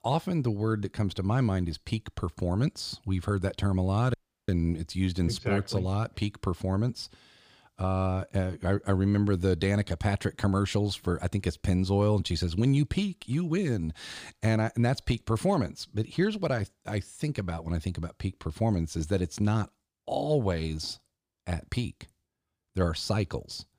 often the word that comes to my mind is peak performance. We've heard that term a lot, and it's used in exactly. sports a lot. Peak performance. Uh, I, I remember the Danica Patrick commercials for I think it's Pennzoil, and she says, "When you peak, you win," and I, and that's peak performance. But here's what I I think about when I think about peak performance is that it's not always at peak. There are cycles.